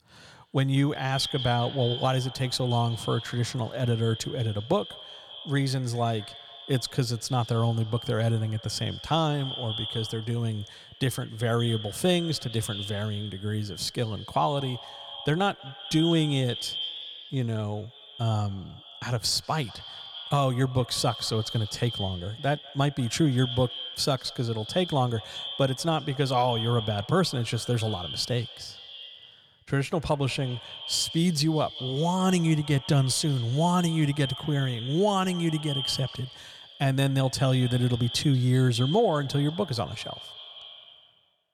When you ask about, "Well, why does it take so long for a traditional editor to edit a book?" Reasons like it's because it's not their only book they're editing at the same time, or because they're doing different variable things to different varying degrees of skill and quality. They're not doing it, you know, um, out of spite. Oh, your book sucks, so it's going to take longer. That might be true. Your book sucks because it'll take longer, but it's not because, oh, you're a bad person. It's just there's a lot of mistakes. Traditional publishing speeds you up, wanting you to get done soon, wanting you to get to querying, wanting you to get accepted. And then they'll tell you that it'll be two years or more until your book is on a shelf.